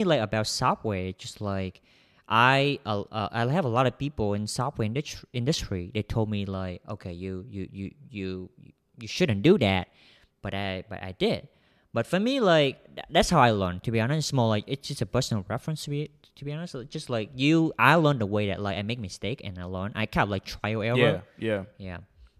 like about software just like i uh, i have a lot of people in software industry industry they told me like okay you you you you you shouldn't do that but I but I did. But for me, like th- that's how I learned to be honest. It's more like it's just a personal reference to be to be honest. Like, just like you I learned the way that like I make mistake and I learn I kind of like trial error. Yeah, yeah. Yeah.